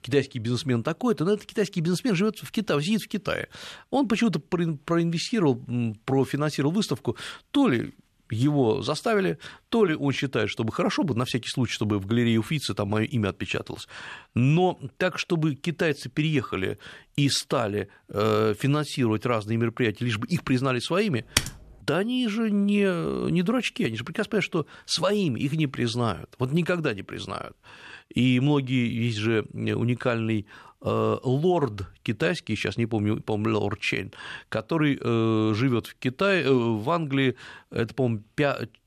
китайский бизнесмен такой-то, но этот китайский бизнесмен живет в Китае, в Китае. Он почему-то проинвестировал, профинансировал выставку, то ли его заставили, то ли он считает, чтобы хорошо бы, на всякий случай, чтобы в галерее Уфице там мое имя отпечаталось. Но так, чтобы китайцы переехали и стали финансировать разные мероприятия, лишь бы их признали своими, да, они же не, не дурачки, они же прекрасно понимают, что своим их не признают, вот никогда не признают. И многие есть же уникальный лорд китайский, сейчас не помню, по-моему, лорд Чейн, который живет в Китае в Англии это, по-моему,